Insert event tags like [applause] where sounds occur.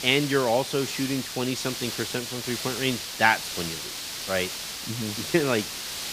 and you're also shooting 20 something percent from three point range that's when you lose right mm-hmm. [laughs] like